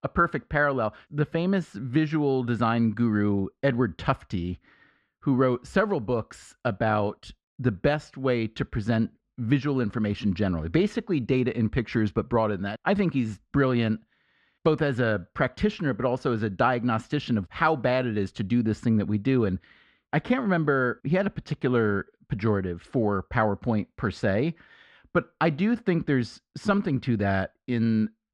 a perfect parallel. The famous visual design guru, Edward Tufty, who wrote several books about. The best way to present visual information generally, basically data in pictures, but broad in that. I think he's brilliant both as a practitioner, but also as a diagnostician of how bad it is to do this thing that we do. And I can't remember, he had a particular pejorative for PowerPoint per se, but I do think there's something to that in